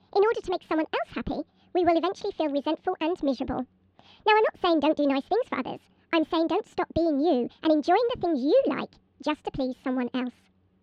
in order to make someone else happy, we will eventually feel resentful and miserable. Now, I'm not saying don't do nice things for others. I'm saying don't stop being you and enjoying the things you like just to please someone else.